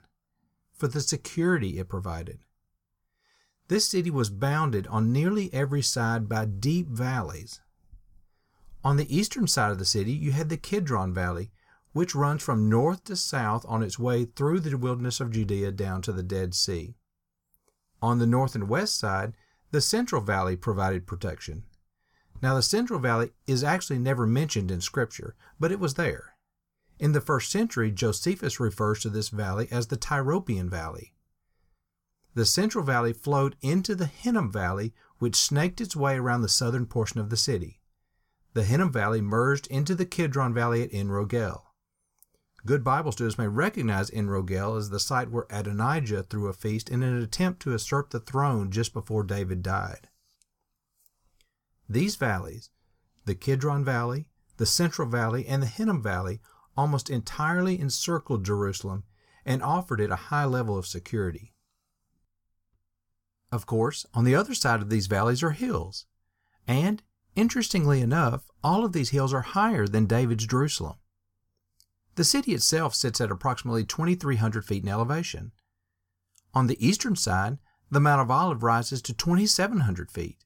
for the security it provided. This city was bounded on nearly every side by deep valleys. On the eastern side of the city, you had the Kidron Valley, which runs from north to south on its way through the wilderness of Judea down to the Dead Sea. On the north and west side, the Central Valley provided protection. Now, the Central Valley is actually never mentioned in Scripture, but it was there. In the first century, Josephus refers to this valley as the Tyropian Valley. The Central Valley flowed into the Hinnom Valley, which snaked its way around the southern portion of the city. The Hinnom Valley merged into the Kidron Valley at Enrogel. Good Bible students may recognize Enrogel as the site where Adonijah threw a feast in an attempt to usurp the throne just before David died. These valleys, the Kidron Valley, the Central Valley, and the Hinnom Valley, almost entirely encircled Jerusalem and offered it a high level of security. Of course, on the other side of these valleys are hills, and Interestingly enough, all of these hills are higher than David's Jerusalem. The city itself sits at approximately 2,300 feet in elevation. On the eastern side, the Mount of Olives rises to 2,700 feet,